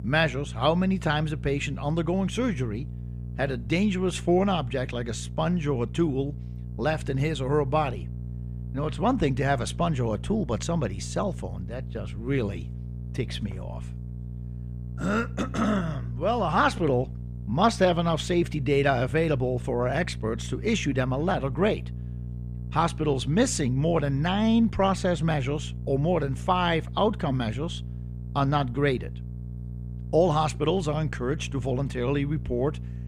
measures how many times a patient undergoing surgery. Had a dangerous foreign object like a sponge or a tool left in his or her body. You know, it's one thing to have a sponge or a tool, but somebody's cell phone, that just really ticks me off. well, a hospital must have enough safety data available for our experts to issue them a letter grade. Hospitals missing more than nine process measures or more than five outcome measures are not graded. All hospitals are encouraged to voluntarily report.